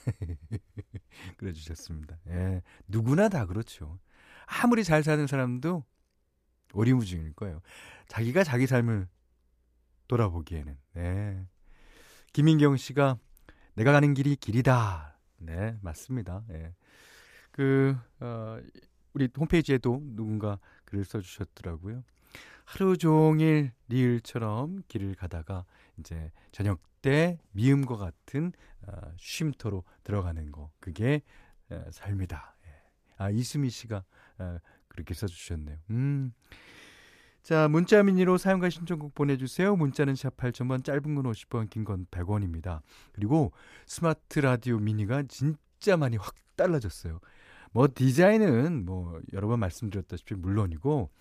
그래 주셨습니다. 예. 누구나 다 그렇죠. 아무리 잘 사는 사람도 오리무중일 거예요. 자기가 자기 삶을 돌아보기에는. 네. 예. 김인경 씨가 내가 가는 길이 길이다. 네, 맞습니다. 예. 그어 우리 홈페이지에도 누군가 글을 써 주셨더라고요. 하루 종일 리을처럼 길을 가다가 이제 저녁 때 미음과 같은 쉼터로 들어가는 거. 그게 삶이다. 아, 이수미 씨가 그렇게 써주셨네요. 음. 자, 문자 미니로 사용하 신청곡 보내주세요. 문자는 샵팔0원 짧은 건 50번, 긴건 100원입니다. 그리고 스마트 라디오 미니가 진짜 많이 확 달라졌어요. 뭐 디자인은 뭐 여러번 말씀드렸다시피 물론이고,